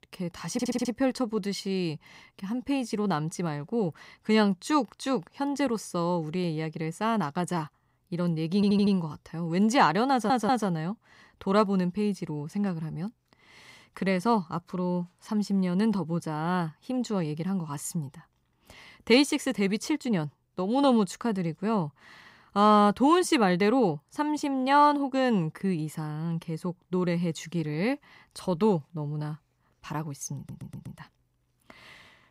이렇게 다시 펼쳐보듯이 이렇게 한 페이지로 남지 말고 그냥 쭉쭉 현재로서 우리의 이야기를 쌓아 나가자 이런 얘기인 것 같아요 왠지 아련하잖아요 돌아보는 페이지로 생각을 하면 그래서 앞으로 30년은 더 보자 힘주어 얘기를 한것 같습니다 데이식스 데뷔 7주년 너무너무 축하드리고요 아, 도은 씨 말대로 30년 혹은 그 이상 계속 노래해 주기를 저도 너무나 바라고 있습니다